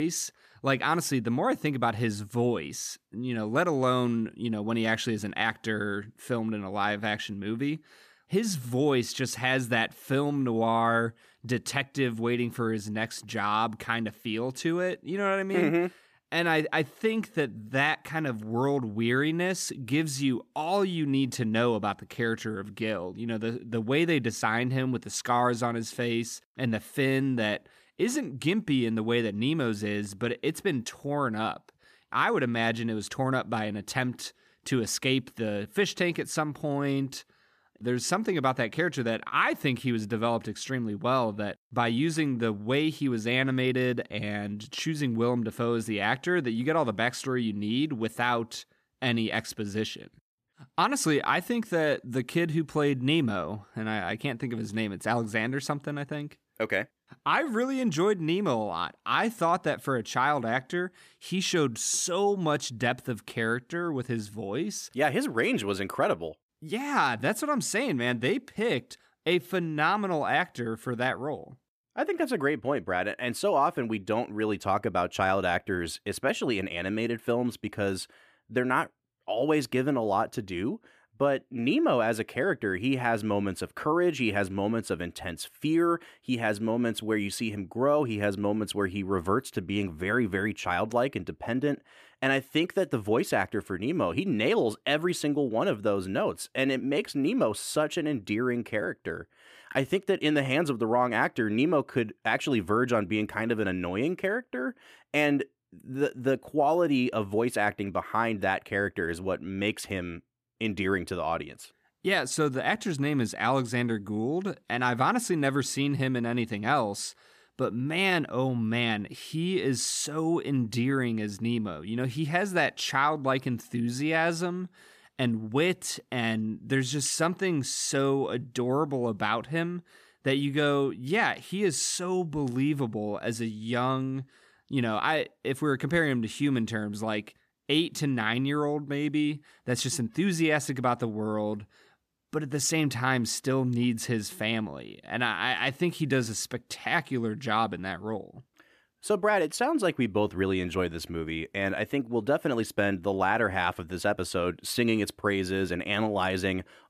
Like honestly, the more I think about his voice, you know, let alone, you know, when he actually is an actor filmed in a live action movie, his voice just has that film noir detective waiting for his next job kind of feel to it. You know what I mean? Mm-hmm. And I, I think that that kind of world weariness gives you all you need to know about the character of Gil. You know, the, the way they designed him with the scars on his face and the fin that isn't gimpy in the way that Nemo's is, but it's been torn up. I would imagine it was torn up by an attempt to escape the fish tank at some point there's something about that character that i think he was developed extremely well that by using the way he was animated and choosing willem dafoe as the actor that you get all the backstory you need without any exposition honestly i think that the kid who played nemo and i, I can't think of his name it's alexander something i think okay i really enjoyed nemo a lot i thought that for a child actor he showed so much depth of character with his voice yeah his range was incredible yeah, that's what I'm saying, man. They picked a phenomenal actor for that role. I think that's a great point, Brad. And so often we don't really talk about child actors, especially in animated films, because they're not always given a lot to do. But Nemo as a character, he has moments of courage, he has moments of intense fear, he has moments where you see him grow, he has moments where he reverts to being very very childlike and dependent, and I think that the voice actor for Nemo, he nails every single one of those notes and it makes Nemo such an endearing character. I think that in the hands of the wrong actor, Nemo could actually verge on being kind of an annoying character and the the quality of voice acting behind that character is what makes him endearing to the audience yeah so the actor's name is alexander gould and i've honestly never seen him in anything else but man oh man he is so endearing as nemo you know he has that childlike enthusiasm and wit and there's just something so adorable about him that you go yeah he is so believable as a young you know i if we we're comparing him to human terms like Eight to nine year old, maybe, that's just enthusiastic about the world, but at the same time still needs his family. And I, I think he does a spectacular job in that role. So, Brad, it sounds like we both really enjoy this movie, and I think we'll definitely spend the latter half of this episode singing its praises and analyzing